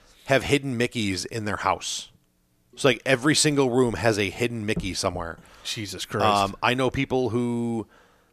have hidden mickeys in their house It's so, like every single room has a hidden mickey somewhere jesus christ um, i know people who